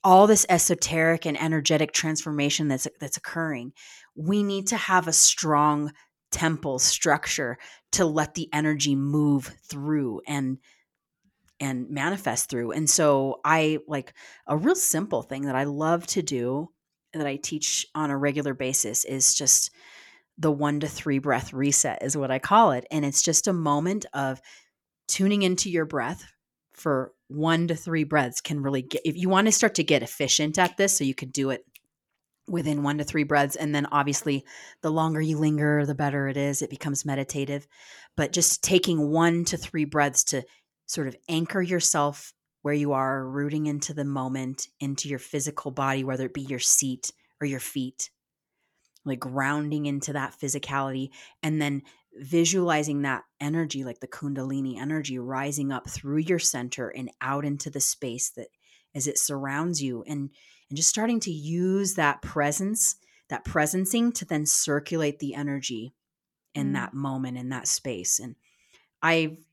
all this esoteric and energetic transformation that's that's occurring, we need to have a strong temple structure to let the energy move through and and manifest through. And so, I like a real simple thing that I love to do that I teach on a regular basis is just the one to three breath reset, is what I call it, and it's just a moment of tuning into your breath for. One to three breaths can really get if you want to start to get efficient at this. So you could do it within one to three breaths. And then obviously, the longer you linger, the better it is. It becomes meditative. But just taking one to three breaths to sort of anchor yourself where you are, rooting into the moment, into your physical body, whether it be your seat or your feet, like grounding into that physicality. And then visualizing that energy, like the Kundalini energy rising up through your center and out into the space that as it surrounds you and, and just starting to use that presence, that presencing to then circulate the energy in mm. that moment, in that space. And I